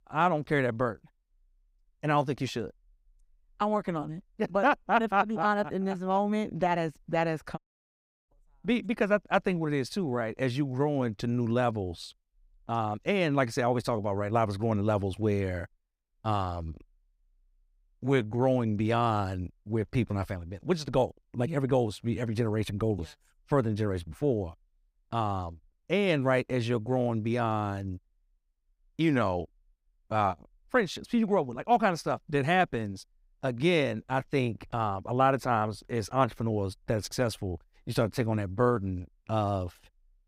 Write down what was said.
I don't care that burden. And I don't think you should. I'm working on it. But if I'm honest in this moment, that has that has come be, because I I think what it is too, right? As you grow into new levels, um, and like I say I always talk about right, live is growing to levels where um, we're growing beyond where people in our family have been. Which is the goal. Like every goal is be every generation goal was yeah. further than the generation before. Um, and right as you're growing beyond, you know, uh, friendships, people you grow up with like all kinds of stuff that happens. Again, I think um, a lot of times as entrepreneurs that are successful, you start to take on that burden of